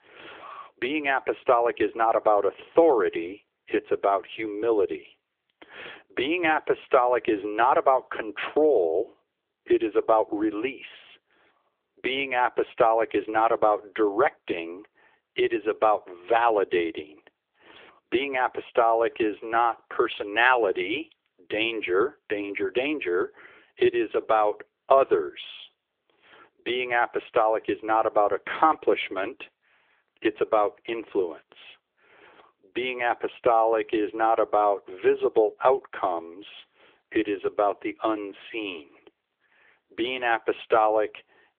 Being apostolic is not about authority; it's about humility. Being apostolic is not about control. It is about release. Being apostolic is not about directing. It is about validating. Being apostolic is not personality, danger, danger, danger. It is about others. Being apostolic is not about accomplishment. It's about influence. Being apostolic is not about visible outcomes. It is about the unseen. Being apostolic